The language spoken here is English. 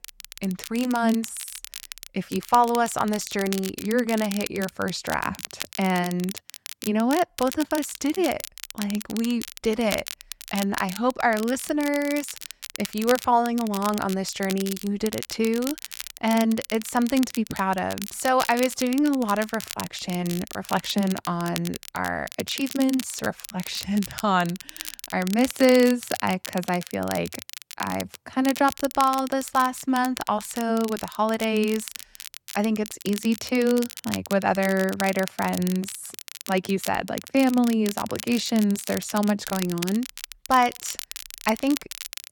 in 3 months if you follow us on this journey, you're going to hit your first draft. And you know what? Both of us did it. Like we did it. And I hope our listeners, if you were following along on this journey, you did it too. And it's something to be proud of. So I was doing a lot of reflection, reflection on our achievements, reflection on our misses, because I, I feel like. I've kind of dropped the ball this last month, also with the holidays. I think it's easy to, like with other writer friends, like you said, like families, obligations, there's so much going on. But I think